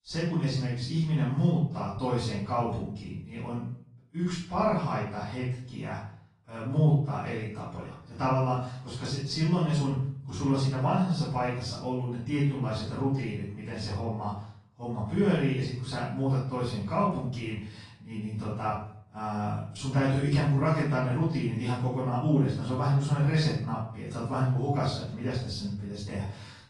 se, kun esimerkiksi ihminen muuttaa toiseen kaupunkiin, niin on yksi parhaita hetkiä uh, muuttaa elintapoja. Ja tavallaan, koska se, silloin ne sun kun sulla on siinä vanhassa paikassa ollut ne tietynlaiset rutiinit, miten se homma, homma pyörii, ja sitten kun sä muutat toiseen kaupunkiin, niin, niin tota, ää, sun täytyy ikään kuin rakentaa ne rutiinit ihan kokonaan uudestaan. Se on vähän niin kuin sellainen reset-nappi, että sä oot vähän niin kuin hukassa, että mitä tässä nyt pitäisi tehdä.